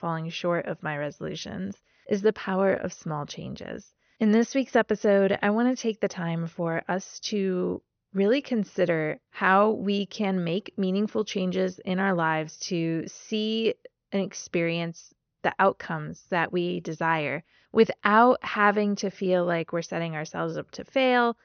short of my resolutions is the power of small changes. In this week's episode, I want to take the time for us to really consider how we can make meaningful changes in our lives to see and experience. The outcomes that we desire without having to feel like we're setting ourselves up to fail,